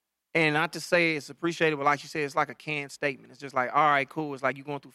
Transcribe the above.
And not to say it's appreciated, but like you said, it's like a canned statement. It's just like, all right, cool. It's like you going